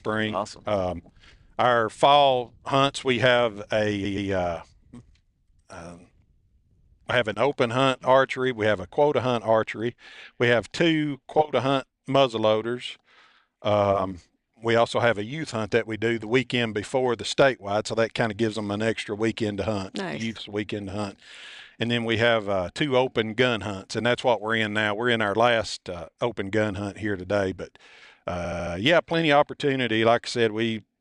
Awesome. Um, our fall hunts, we have a, uh, uh, have an open hunt archery. We have a quota hunt archery. We have two quota hunt muzzle muzzleloaders. Um, we also have a youth hunt that we do the weekend before the statewide, so that kind of gives them an extra weekend to hunt nice. youths weekend to hunt and then we have uh two open gun hunts, and that's what we're in now. We're in our last uh open gun hunt here today, but uh yeah, plenty of opportunity like i said we